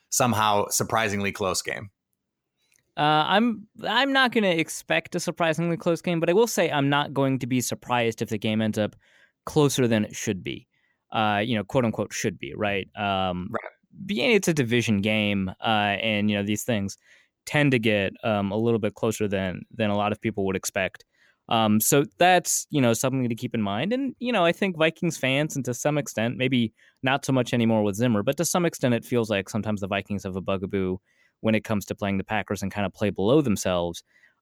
somehow surprisingly close game. Uh, I'm I'm not going to expect a surprisingly close game, but I will say I'm not going to be surprised if the game ends up closer than it should be. Uh, you know, quote unquote should be right. Um, right. Be, it's a division game, uh, and you know these things. Tend to get um, a little bit closer than than a lot of people would expect, um, so that's you know something to keep in mind. And you know, I think Vikings fans, and to some extent, maybe not so much anymore with Zimmer, but to some extent, it feels like sometimes the Vikings have a bugaboo when it comes to playing the Packers and kind of play below themselves.